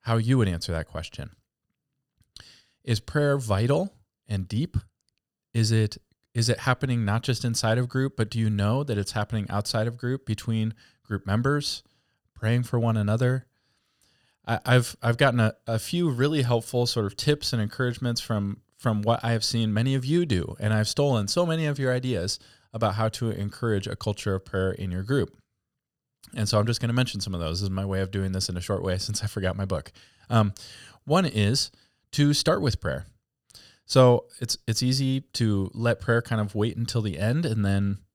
how you would answer that question is prayer vital and deep is it is it happening not just inside of group but do you know that it's happening outside of group between group members praying for one another I, i've i've gotten a, a few really helpful sort of tips and encouragements from from what i've seen many of you do and i've stolen so many of your ideas about how to encourage a culture of prayer in your group and so i'm just going to mention some of those this is my way of doing this in a short way since i forgot my book um, one is to start with prayer so it's, it's easy to let prayer kind of wait until the end and then